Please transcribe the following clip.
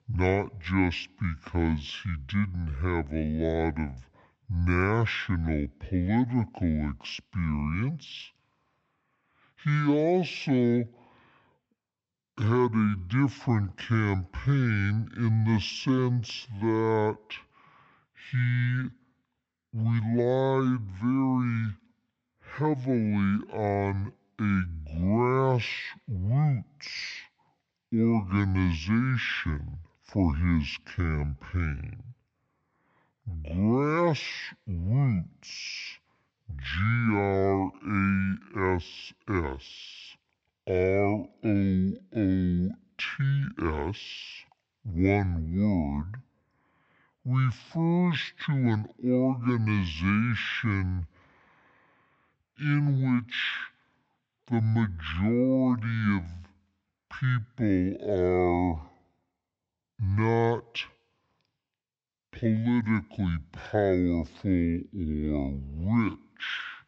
not just because he didn't have a lot of national political experience. He also had a different campaign in the sense that he relied very heavily on a grassroots organization for his campaign. Grassroots, G R A S S, R O O T S, one word. Refers to an organization in which the majority of people are not politically powerful or rich.